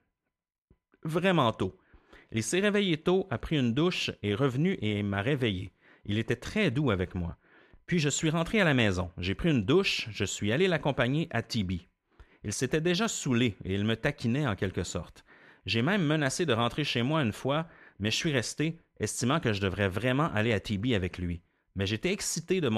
vraiment tôt. Il s'est réveillé tôt, a pris une douche, est revenu et il m'a réveillé. Il était très doux avec moi. Puis je suis rentré à la maison. J'ai pris une douche, je suis allé l'accompagner à Tibi. Il s'était déjà saoulé et il me taquinait en quelque sorte. J'ai même menacé de rentrer chez moi une fois, mais je suis resté estimant que je devrais vraiment aller à Tibi avec lui. Mais j'étais excité de